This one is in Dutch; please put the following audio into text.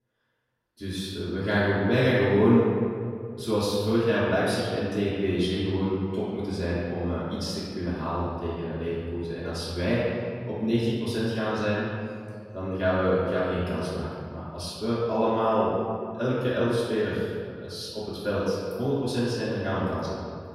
Dus we gaan, wij gaan gewoon, zoals vorig jaar op Leipzig en tegen PSG, gewoon top moeten zijn om iets te kunnen halen tegen Leverkusen. En als wij op 90% gaan zijn, dan gaan we, gaan we geen kans maken. Maar als we allemaal, elke elf speler op het veld, 100% zijn, dan gaan we een kans hebben.